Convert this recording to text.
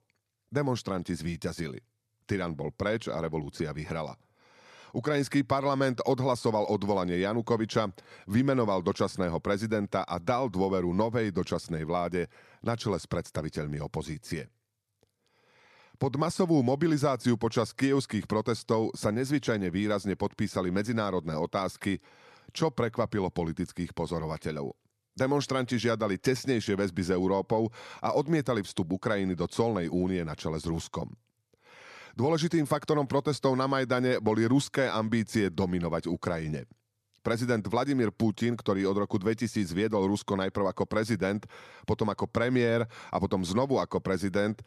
Demonstranti zvíťazili. Tyrán bol preč a revolúcia vyhrala. Ukrajinský parlament odhlasoval odvolanie Janukoviča, vymenoval dočasného prezidenta a dal dôveru novej dočasnej vláde na čele s predstaviteľmi opozície. Pod masovú mobilizáciu počas kievských protestov sa nezvyčajne výrazne podpísali medzinárodné otázky, čo prekvapilo politických pozorovateľov. Demonstranti žiadali tesnejšie väzby s Európou a odmietali vstup Ukrajiny do colnej únie na čele s Ruskom. Dôležitým faktorom protestov na Majdane boli ruské ambície dominovať Ukrajine. Prezident Vladimír Putin, ktorý od roku 2000 viedol Rusko najprv ako prezident, potom ako premiér a potom znovu ako prezident,